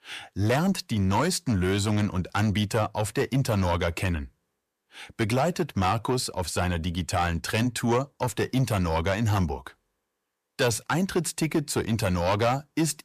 Lernt die neuesten Lösungen und Anbieter auf der Internorga kennen. Begleitet Markus auf seiner digitalen Trendtour auf der Internorga in Hamburg. Das Eintrittsticket zur Internorga ist